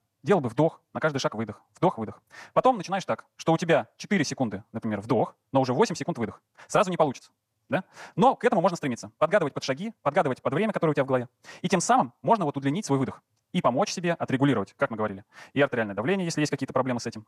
делал бы вдох, на каждый шаг выдох, вдох-выдох. Потом начинаешь так, что у тебя 4 секунды, например, вдох, но уже 8 секунд выдох. Сразу не получится. Да? Но к этому можно стремиться. Подгадывать под шаги, подгадывать под время, которое у тебя в голове, и тем самым можно вот удлинить свой выдох и помочь себе отрегулировать, как мы говорили, и артериальное давление, если есть какие-то проблемы с этим,